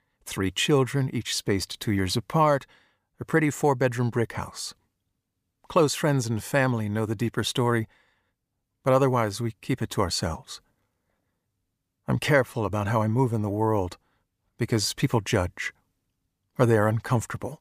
three children each spaced 2 years apart, a pretty four-bedroom brick house. Close friends and family know the deeper story, but otherwise we keep it to ourselves. I'm careful about how I move in the world because people judge or they are uncomfortable